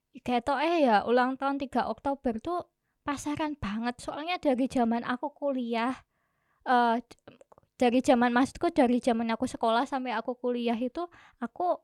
eh ya ulang tahun 3 Oktober tuh pasaran banget. Soalnya dari zaman aku kuliah uh, dari zaman masukku, dari zaman aku sekolah sampai aku kuliah itu aku